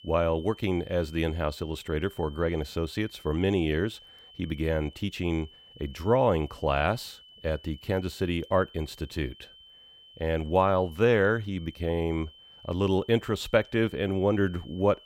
While working as the in-house illustrator for Gregg & Associates for many years, he began teaching a drawing class at the Kansas City Art Institute. And while there, he became a little introspective and wondered what